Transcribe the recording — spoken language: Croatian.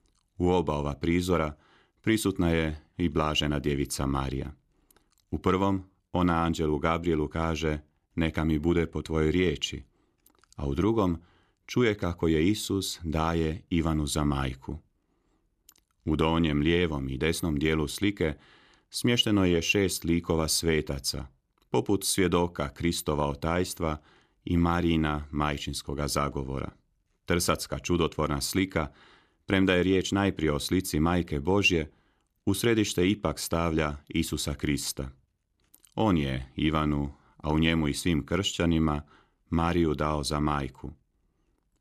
U oba ova prizora prisutna je i blažena djevica Marija. U prvom ona anđelu Gabrielu kaže, neka mi bude po tvojoj riječi, a u drugom čuje kako je Isus daje Ivanu za majku. U donjem, lijevom i desnom dijelu slike smješteno je šest likova svetaca, poput svjedoka Kristova otajstva i Marina majčinskoga zagovora. Trsatska čudotvorna slika, premda je riječ najprije o slici majke Božje, u središte ipak stavlja Isusa Krista. On je Ivanu, a u njemu i svim kršćanima, Mariju dao za majku.